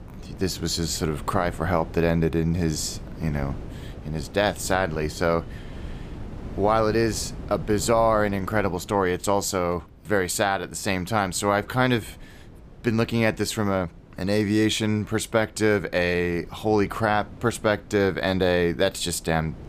this was his sort of cry for help that ended in his you know in his death. Sadly, so while it is a bizarre and incredible story, it's also very sad at the same time. So I've kind of been looking at this from a an aviation perspective, a holy crap perspective, and a that's just damn